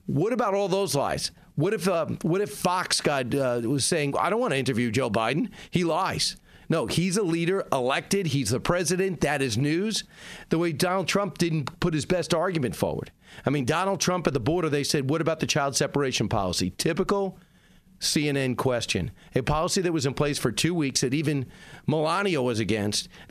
What about all those lies? What if, uh, what if Fox got, uh, was saying, I don't want to interview Joe Biden? He lies. No, he's a leader elected. He's the president. That is news. The way Donald Trump didn't put his best argument forward. I mean, Donald Trump at the border. They said, "What about the child separation policy?" Typical CNN question. A policy that was in place for two weeks that even Melania was against.